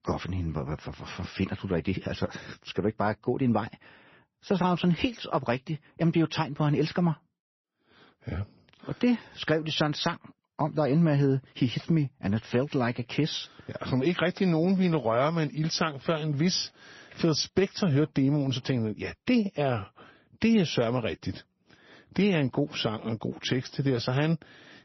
Goffin hende, hvorfor finder du dig i det? Altså, skal du ikke bare gå din vej? Så svarer hun sådan helt oprigtigt, jamen det er jo tegn på, at han elsker mig. Ja. Og det skrev de sådan sang om, der endte med at hedde He hit me and it felt like a kiss. Ja, som ikke rigtig nogen ville røre med en ildsang, før en vis Phil Spector hørte demonen, så tænkte han, ja, det er, det er sørme rigtigt. Det er en god sang og en god tekst til det der. Så han